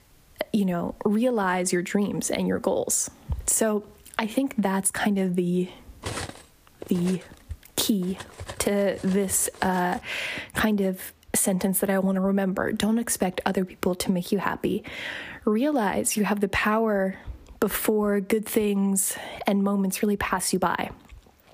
you know, realize your dreams and your goals. So I think that's kind of the, the, key to this uh kind of sentence that I want to remember don't expect other people to make you happy realize you have the power before good things and moments really pass you by